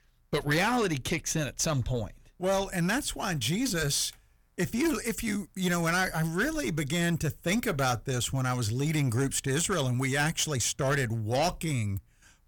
but reality kicks in at some point well and that's why jesus if you if you you know when I, I really began to think about this when i was leading groups to israel and we actually started walking